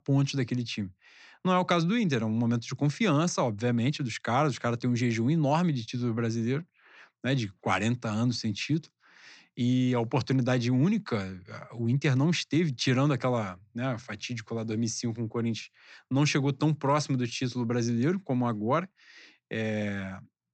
pontos daquele time. Não é o caso do Inter, é um momento de confiança, obviamente, dos caras, os caras têm um jejum enorme de título brasileiro, né, de 40 anos sem título. E a oportunidade única, o Inter não esteve, tirando aquela né, fatídica lá do 5 com o Corinthians, não chegou tão próximo do título brasileiro como agora. É...